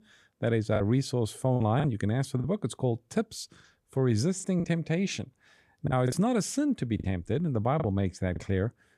That is our resource phone line. You can ask for the book. It's called Tips for Resisting Temptation. Now, it's not a sin to be tempted, and the Bible makes that clear.